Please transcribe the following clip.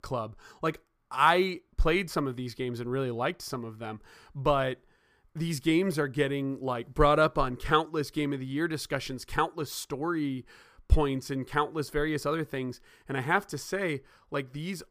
Club. Like, I. Played some of these games and really liked some of them, but these games are getting like brought up on countless game of the year discussions, countless story points, and countless various other things. And I have to say, like, these